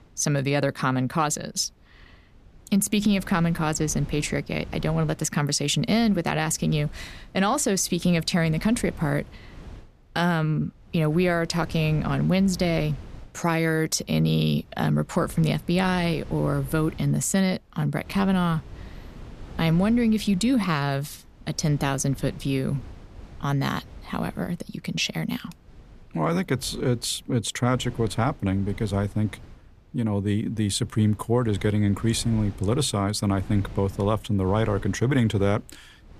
some of the other common causes. And speaking of common causes and patriarchy, I, I don't want to let this conversation end without asking you. And also, speaking of tearing the country apart, um. You know we are talking on Wednesday prior to any um, report from the FBI or vote in the Senate on Brett Kavanaugh. I'm wondering if you do have a ten thousand foot view on that, however, that you can share now. Well, I think it's it's it's tragic what's happening because I think, you know, the the Supreme Court is getting increasingly politicized. And I think both the left and the right are contributing to that.